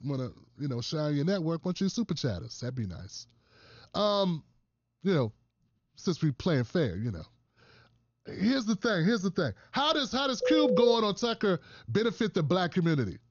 want you know shine your network, why don't you super chat us? That'd be nice. Um, you know, since we're playing fair, you know, here's the thing. Here's the thing. How does how does Cube going on, on Tucker benefit the Black community?